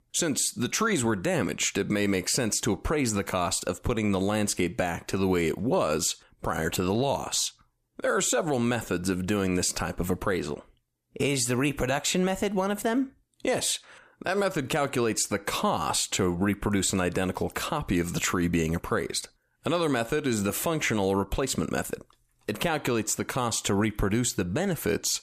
Since the trees were damaged, it may make sense to appraise the cost of putting the landscape back to the way it was prior to the loss. There are several methods of doing this type of appraisal. Is the reproduction method one of them? Yes. That method calculates the cost to reproduce an identical copy of the tree being appraised. Another method is the functional replacement method. It calculates the cost to reproduce the benefits